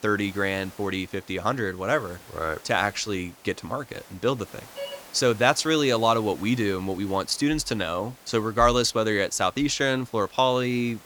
30 grand, 40, 50, 100, whatever, right. to actually get to market and build the thing? So that's really a lot of what we do and what we want students to know. So regardless whether you're at Southeastern, Florida Poly,